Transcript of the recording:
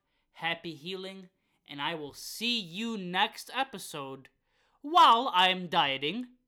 happy healing, and I will see you next episode while I'm dieting